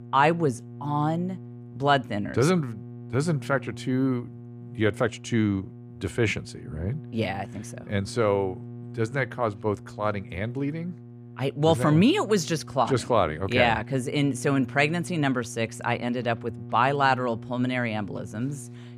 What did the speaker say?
I was on blood thinners. Doesn't doesn't factor two you had factor two deficiency, right? Yeah, I think so. And so doesn't that cause both clotting and bleeding? I well for a... me it was just clotting. Just clotting, okay. Yeah, because in so in pregnancy number six, I ended up with bilateral pulmonary embolisms.